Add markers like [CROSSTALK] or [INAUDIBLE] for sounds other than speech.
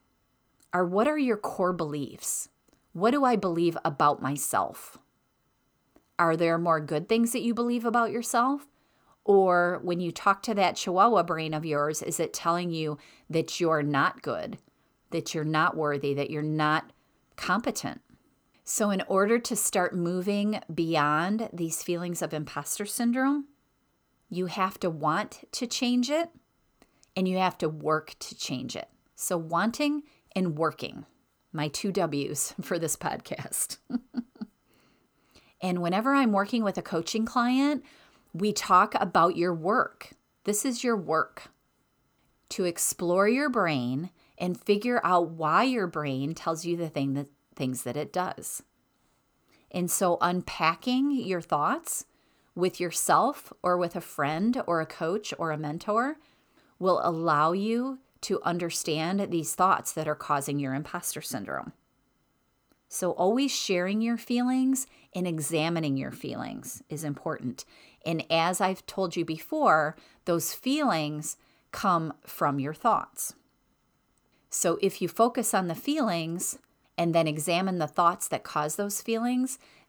are what are your core beliefs? What do I believe about myself? Are there more good things that you believe about yourself? Or when you talk to that chihuahua brain of yours, is it telling you that you're not good, that you're not worthy, that you're not competent? So, in order to start moving beyond these feelings of imposter syndrome, you have to want to change it and you have to work to change it. So, wanting and working my two W's for this podcast. [LAUGHS] and whenever I'm working with a coaching client, we talk about your work. This is your work to explore your brain and figure out why your brain tells you the thing that, things that it does. And so, unpacking your thoughts with yourself, or with a friend, or a coach, or a mentor will allow you to understand these thoughts that are causing your imposter syndrome. So, always sharing your feelings and examining your feelings is important. And as I've told you before, those feelings come from your thoughts. So, if you focus on the feelings and then examine the thoughts that cause those feelings,